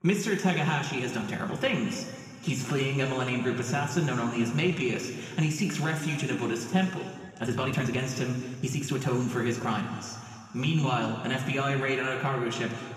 Mr. Tagahashi has done terrible things. He's fleeing a millennium group assassin known only as Mabius, and he seeks refuge in a Buddhist temple as his body turns against him, he seeks to atone for his crimes. Meanwhile, an FBI raid on a cargo ship